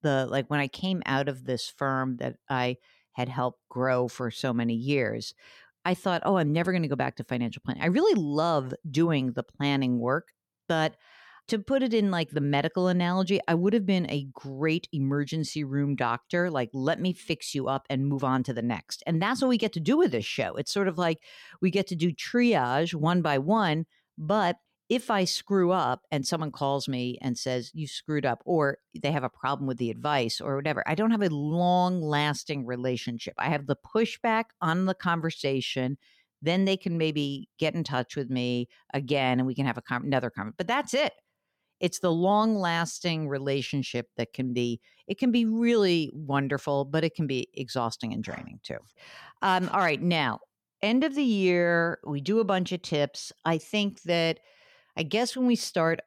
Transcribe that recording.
the like when I came out of this firm that I had helped grow for so many years. I thought, "Oh, I'm never going to go back to financial planning." I really love doing the planning work, but to put it in like the medical analogy, I would have been a great emergency room doctor, like, "Let me fix you up and move on to the next." And that's what we get to do with this show. It's sort of like we get to do triage one by one, but if i screw up and someone calls me and says you screwed up or they have a problem with the advice or whatever i don't have a long lasting relationship i have the pushback on the conversation then they can maybe get in touch with me again and we can have a, another comment but that's it it's the long lasting relationship that can be it can be really wonderful but it can be exhausting and draining too um, all right now end of the year we do a bunch of tips i think that I guess when we start